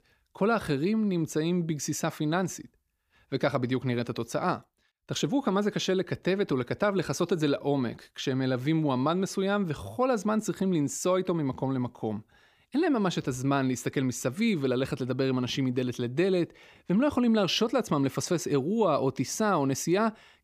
כל האחרים נמצאים בגסיסה פיננסית. וככה בדיוק נראית התוצאה. תחשבו כמה זה קשה לכתבת או לכתב לכסות את זה לעומק, כשהם מלווים מועמד מסוים וכל הזמן צריכים לנסוע איתו ממקום למקום. אין להם ממש את הזמן להסתכל מסביב וללכת לדבר עם אנשים מדלת לדלת, והם לא יכולים להרשות לעצמם לפספס אירוע או טיסה או נסיעה,